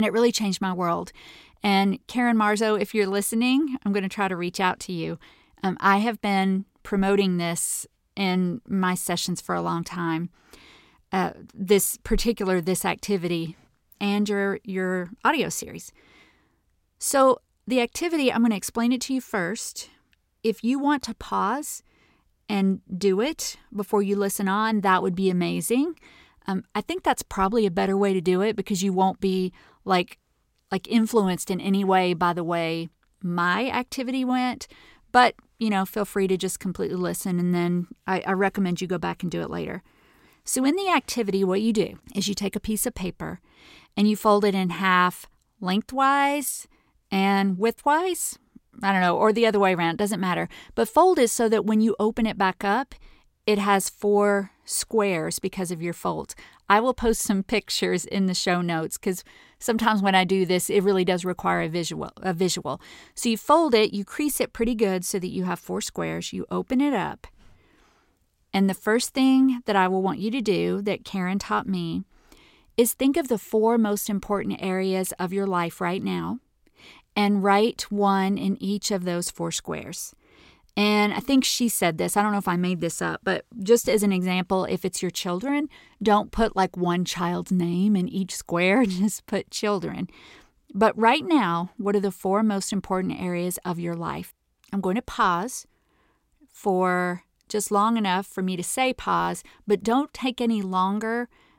it really changed my world. And Karen Marzo, if you're listening, I'm going to try to reach out to you. Um, I have been promoting this in my sessions for a long time. Uh, this particular this activity and your your audio series so the activity i'm going to explain it to you first if you want to pause and do it before you listen on that would be amazing um, i think that's probably a better way to do it because you won't be like like influenced in any way by the way my activity went but you know feel free to just completely listen and then i, I recommend you go back and do it later so in the activity what you do is you take a piece of paper and you fold it in half lengthwise and widthwise I don't know or the other way around it doesn't matter but fold it so that when you open it back up it has four squares because of your fold I will post some pictures in the show notes cuz sometimes when I do this it really does require a visual a visual so you fold it you crease it pretty good so that you have four squares you open it up and the first thing that I will want you to do that Karen taught me is think of the four most important areas of your life right now and write one in each of those four squares. And I think she said this, I don't know if I made this up, but just as an example, if it's your children, don't put like one child's name in each square, just put children. But right now, what are the four most important areas of your life? I'm going to pause for. Just long enough for me to say pause, but don't take any longer